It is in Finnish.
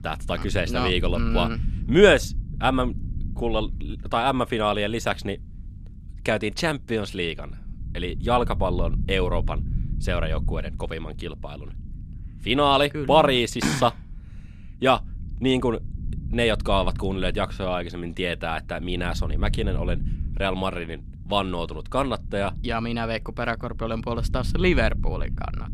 tätä tuota kyseistä no, viikonloppua. Mm-hmm. Myös tai M-finaalien lisäksi niin käytiin Champions League'an, eli jalkapallon Euroopan seurajoukkueiden kovimman kilpailun. Finaali Kyllä. Pariisissa. Ja niin kuin ne, jotka ovat kuunnelleet jaksoja aikaisemmin, tietää, että minä, Soni Mäkinen, olen Real Madridin vannoutunut kannattaja. Ja minä, Veikko Peräkorpe, olen puolestaan Liverpoolin